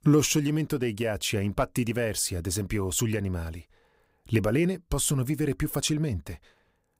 Lo scioglimento dei ghiacci ha impatti diversi, ad esempio, sugli animali. Le balene possono vivere più facilmente.